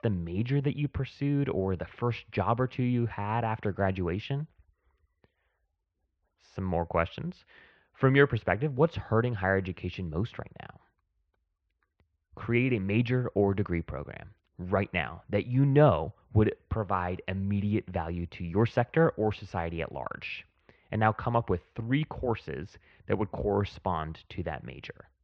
the major that you pursued or the first job or two you had after graduation? Some more questions. From your perspective, what's hurting higher education most right now? Create a major or degree program right now that you know would provide immediate value to your sector or society at large. And now come up with three courses that would correspond to that major.